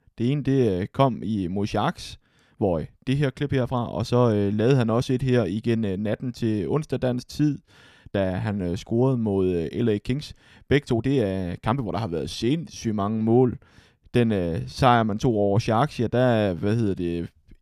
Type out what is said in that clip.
Det ene det, øh, kom i Mosjaks. Det her klip herfra, og så øh, lavede han også et her igen øh, natten til onsdags tid, da han øh, scorede mod øh, L.A. Kings. Begge to, det er øh, kampe, hvor der har været sindssygt mange mål. Den øh, sejr man tog over Sharks, ja, der hvad hedder